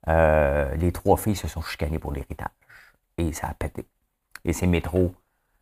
Euh, les trois filles se sont chicanées pour l'héritage et ça a pété. Et ses métros.